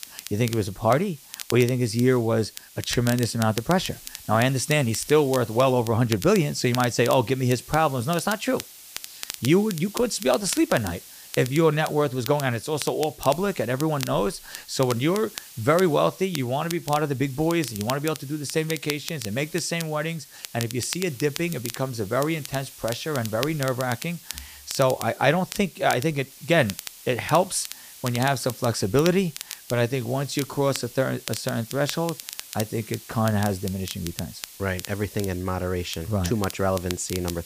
You think it was a party? Or you think his year was a tremendous amount of pressure? Now, I understand he's still worth well over $100 billion, So you might say, oh, give me his problems. No, it's not true. You would, you could be able to sleep at night if your net worth was going, and it's also all public and everyone knows. So when you're very wealthy, you want to be part of the big boys, and you want to be able to do the same vacations and make the same weddings. And if you see a dipping, it becomes a very intense pressure and very nerve wracking. So I, I, don't think I think it, again it helps when you have some flexibility, but I think once you cross a, ther- a certain threshold, I think it kind of has diminishing returns. Right, everything in moderation. Right. Too much relevancy, number